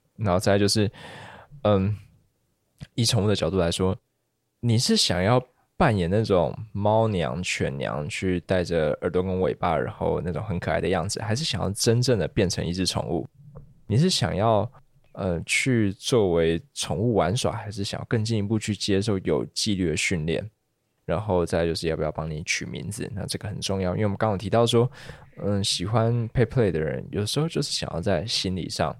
哼。然后再就是，嗯，以宠物的角度来说，你是想要扮演那种猫娘、犬娘，去带着耳朵跟尾巴，然后那种很可爱的样子，还是想要真正的变成一只宠物？你是想要？呃，去作为宠物玩耍，还是想要更进一步去接受有纪律的训练？然后再就是要不要帮你取名字？那这个很重要，因为我们刚刚提到说，嗯、呃，喜欢 pay play 的人，有时候就是想要在心理上